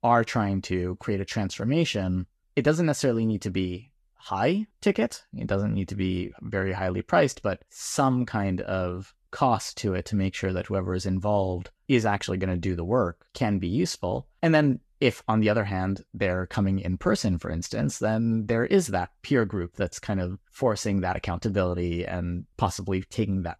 are trying to create a transformation it doesn't necessarily need to be high ticket it doesn't need to be very highly priced but some kind of Cost to it to make sure that whoever is involved is actually going to do the work can be useful. And then, if on the other hand, they're coming in person, for instance, then there is that peer group that's kind of forcing that accountability and possibly taking that